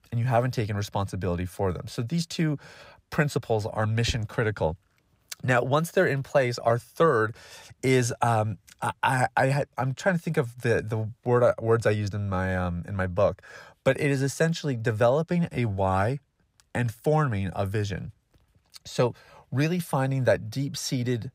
and you haven't taken responsibility for them. So these two principles are mission critical. Now, once they're in place, our third is, um, I, I, I I'm trying to think of the, the word, words I used in my, um, in my book, but it is essentially developing a why and forming a vision. So really finding that deep-seated